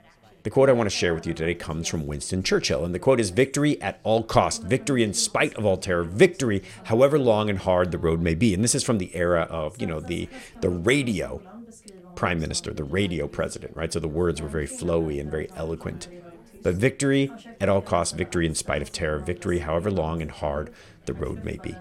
The quote I want to share with you today comes from Winston Churchill. And the quote is victory at all costs, victory in spite of all terror, victory, however long and hard the road may be. And this is from the era of, you know, the, the radio prime minister, the radio president, right? So the words were very flowy and very eloquent. But victory at all costs, victory in spite of terror, victory, however long and hard the road may be.